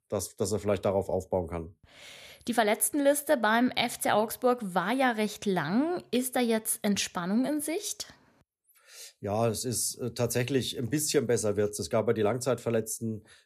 dass, dass er vielleicht darauf aufbauen kann. Die Verletztenliste beim FC Augsburg war ja recht lang. Ist da jetzt Entspannung in Sicht? Ja, es ist tatsächlich ein bisschen besser wird es. gab ja die Langzeitverletzten.